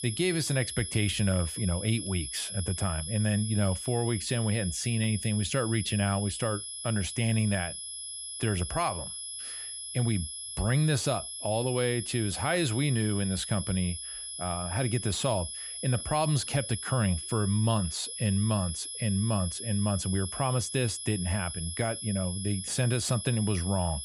They gave us an expectation of, you know, eight weeks at the time. And then, you know, four weeks in, we hadn't seen anything. We start reaching out. We start understanding that there's a problem. And we bring this up all the way to as high as we knew in this company. Uh, how to get this solved and the problems kept occurring for months and months and months and months and we were promised this didn't happen got you know they sent us something it was wrong